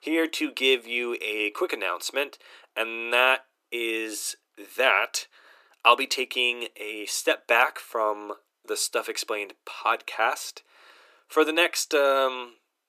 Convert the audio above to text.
here to give you a quick announcement, and that is that I'll be taking a step back from the Stuff Explained podcast for the next um,